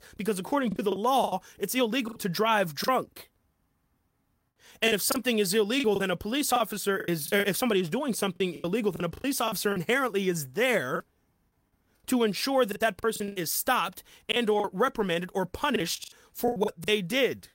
because according to the law, it's illegal to drive drunk and if something is illegal then a police officer is or if somebody is doing something illegal then a police officer inherently is there to ensure that that person is stopped and or reprimanded or punished for what they did